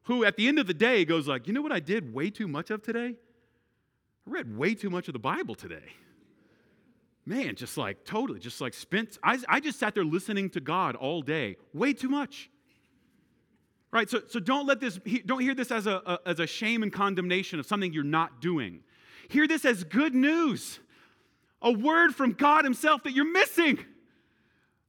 who at the end of the day goes like you know what i did way too much of today i read way too much of the bible today man just like totally just like spent i, I just sat there listening to god all day way too much right so, so don't let this don't hear this as a, a, as a shame and condemnation of something you're not doing hear this as good news a word from god himself that you're missing